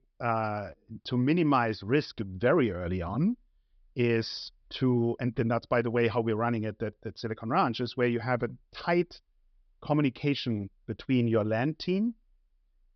to minimize risk very early on is to, and then that's by the way how we're running it at that, that Silicon Ranch, is where you have a tight communication between your land team